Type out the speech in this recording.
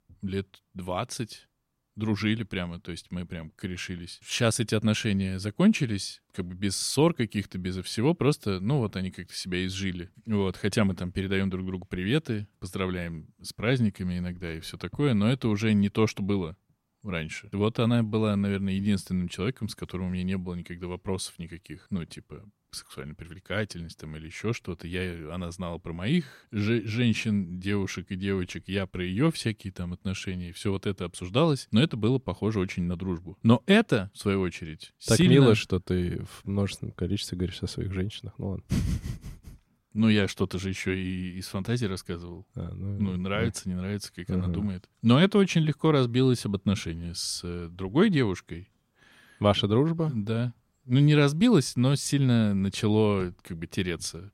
лет 20 дружили прямо, то есть мы прям корешились. Сейчас эти отношения закончились, как бы без ссор каких-то, без всего, просто, ну, вот они как-то себя изжили. Вот, хотя мы там передаем друг другу приветы, поздравляем с праздниками иногда и все такое, но это уже не то, что было раньше. Вот она была, наверное, единственным человеком, с которым у меня не было никогда вопросов никаких. Ну, типа, сексуальной привлекательность, там, или еще что-то. Я, она знала про моих ж- женщин, девушек и девочек. Я про ее всякие там отношения. Все вот это обсуждалось, но это было похоже очень на дружбу. Но это, в свою очередь, так сильно... мило, что ты в множественном количестве говоришь о своих женщинах. Ну ладно. Ну, я что-то же еще и из фантазии рассказывал. Ну, нравится, не нравится, как она думает. Но это очень легко разбилось об отношении с другой девушкой. Ваша дружба? Да. Ну, не разбилось, но сильно начало как бы тереться,